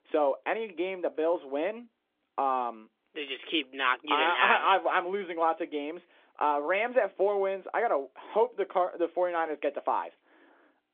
So, any game the Bills win, um, they just keep knocking you down. I'm losing lots of games. Uh, Rams at four wins. I got to hope the car, the 49ers get to five.